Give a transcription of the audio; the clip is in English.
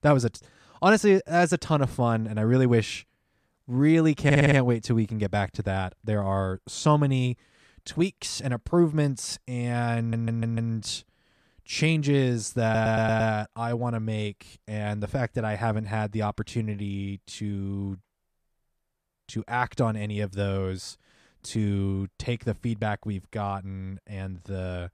that was a... T- Honestly, that was a ton of fun, and I really wish really can't wait till we can get back to that there are so many tweaks and improvements and changes that i want to make and the fact that i haven't had the opportunity to to act on any of those to take the feedback we've gotten and the